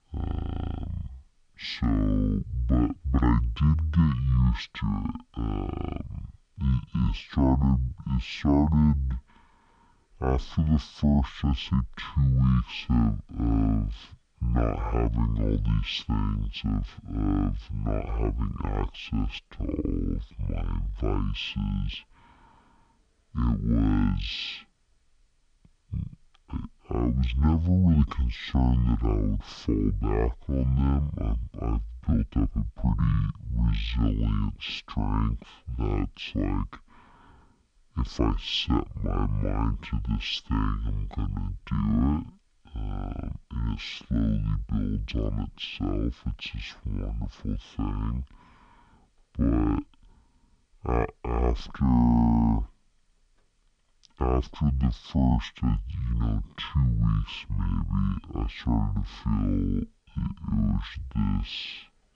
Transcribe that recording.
so, but but I did get used to it. Um, it. It started it started after the first I say two weeks of of not having all these things of of not having access to all of my vices. It was. I, I was never really concerned that I would fall back on them. I, I've built up a pretty resilient strength that's like if I set my mind to this thing I'm gonna do it um, and it slowly builds on itself. It's this wonderful thing but a- after after the first you know two weeks maybe I started to feel it was this